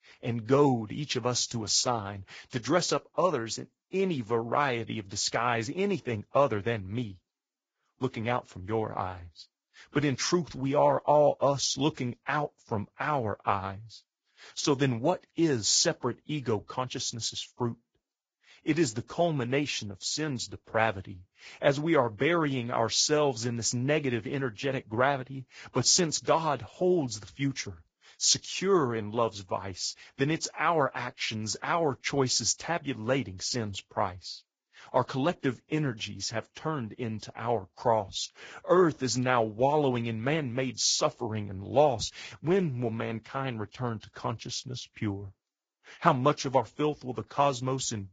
and goad each of us to assign to dress up others in any variety of disguise anything other than me looking out from your eyes but in truth we are all us, looking out from our eyes. So then what is separate ego consciousness's fruit? It is the culmination of sin's depravity, as we are burying ourselves in this negative energetic gravity. But since God holds the future, secure in love's vice, then it's our actions, our choices, tabulating sin's price. Our collective energies have turned into our cross. Earth is now wallowing in man made suffering and loss. When will mankind return to consciousness pure? How much of our filth will the cosmos